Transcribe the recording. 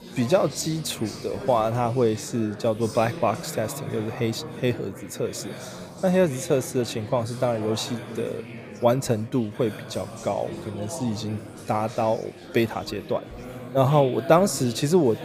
比较基础的话，它会是叫做 black box testing，就是黑黑盒子测试。那黑盒子测试的情况是，当然游戏的完成度会比较高，可能是已经达到 beta 阶段。然后我当时，其实我